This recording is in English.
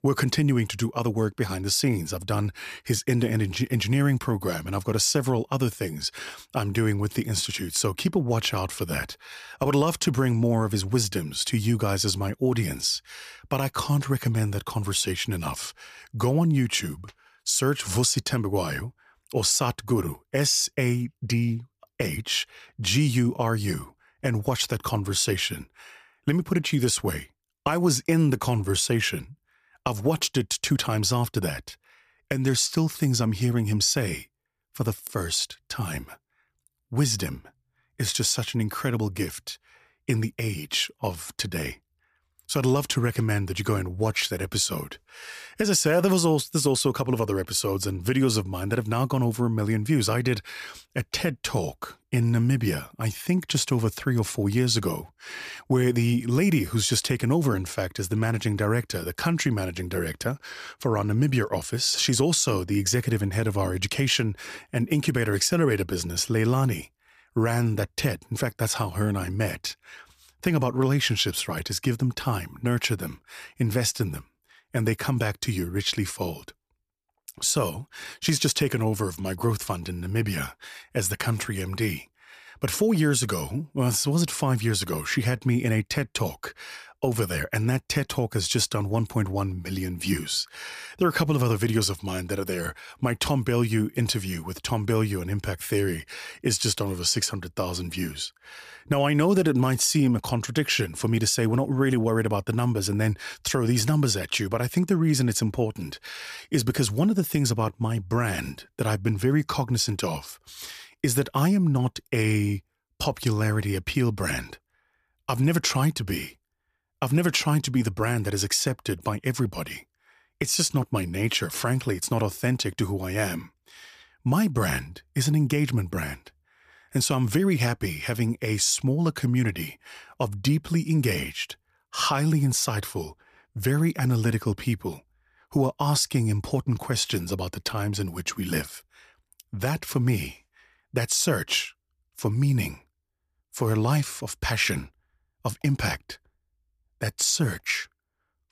we're continuing to do other work behind the scenes. I've done his to engineering program and I've got a, several other things I'm doing with the institute. so keep a watch out for that. I would love to bring more of his wisdoms to you guys as my audience, but I can't recommend that conversation enough. Go on YouTube, search Tembguayo or Sad guru s a d. H G U R U, and watch that conversation. Let me put it to you this way I was in the conversation. I've watched it two times after that, and there's still things I'm hearing him say for the first time. Wisdom is just such an incredible gift in the age of today. So, I'd love to recommend that you go and watch that episode. As I said, there was also, there's also a couple of other episodes and videos of mine that have now gone over a million views. I did a TED talk in Namibia, I think just over three or four years ago, where the lady who's just taken over, in fact, is the managing director, the country managing director for our Namibia office. She's also the executive and head of our education and incubator accelerator business, Leilani, ran that TED. In fact, that's how her and I met. Thing about relationships, right, is give them time, nurture them, invest in them, and they come back to you richly fold. So, she's just taken over of my growth fund in Namibia as the country MD. But four years ago, was, was it five years ago, she had me in a TED talk. Over there, and that TED Talk has just done 1.1 million views. There are a couple of other videos of mine that are there. My Tom Bellew interview with Tom Bellew and Impact Theory is just on over 600,000 views. Now, I know that it might seem a contradiction for me to say we're not really worried about the numbers and then throw these numbers at you, but I think the reason it's important is because one of the things about my brand that I've been very cognizant of is that I am not a popularity appeal brand. I've never tried to be. I've never tried to be the brand that is accepted by everybody. It's just not my nature. Frankly, it's not authentic to who I am. My brand is an engagement brand. And so I'm very happy having a smaller community of deeply engaged, highly insightful, very analytical people who are asking important questions about the times in which we live. That, for me, that search for meaning, for a life of passion, of impact. That search